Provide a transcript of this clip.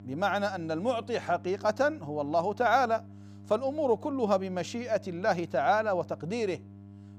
بمعنى ان المعطي حقيقه هو الله تعالى فالامور كلها بمشيئه الله تعالى وتقديره